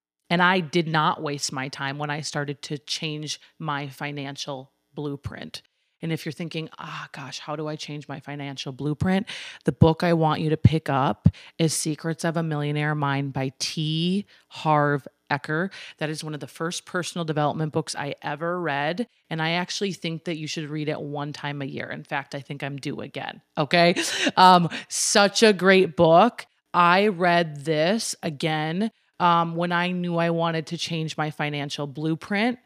And I did not waste my time when I started to change my financial blueprint. And if you're thinking, ah, oh, gosh, how do I change my financial blueprint? The book I want you to pick up is Secrets of a Millionaire Mind by T. Harve Ecker. That is one of the first personal development books I ever read. And I actually think that you should read it one time a year. In fact, I think I'm due again. Okay. um, such a great book. I read this again um, when I knew I wanted to change my financial blueprint.